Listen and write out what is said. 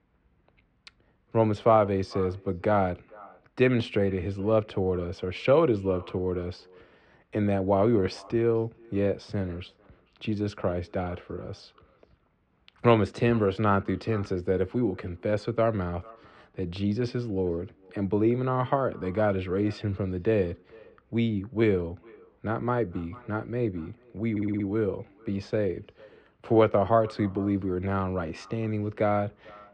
Romans five a says, but God demonstrated His love toward us, or showed His love toward us, in that while we were still yet sinners, Jesus Christ died for us. Romans ten verse nine through ten says that if we will confess with our mouth that Jesus is Lord and believe in our heart that God has raised Him from the dead, we will, not might be, not maybe, we will be saved. For with our hearts we believe we are now in right standing with God.